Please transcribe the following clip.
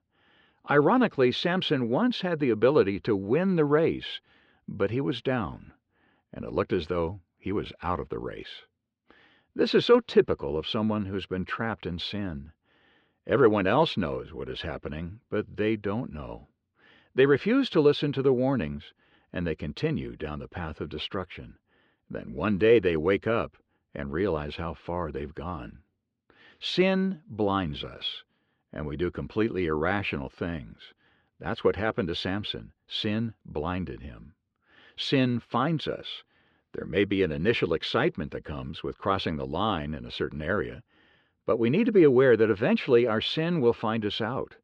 Ironically, Samson once had the ability to win the race, but he was down, and it looked as though he was out of the race. This is so typical of someone who's been trapped in sin. Everyone else knows what is happening, but they don't know. They refuse to listen to the warnings, and they continue down the path of destruction. Then one day they wake up and realize how far they've gone. Sin blinds us, and we do completely irrational things. That's what happened to Samson. Sin blinded him. Sin finds us. There may be an initial excitement that comes with crossing the line in a certain area, but we need to be aware that eventually our sin will find us out.